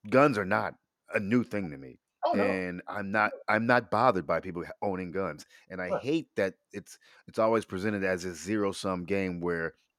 guns are not a new thing to me. Oh, no. and i'm not i'm not bothered by people owning guns and i sure. hate that it's it's always presented as a zero sum game where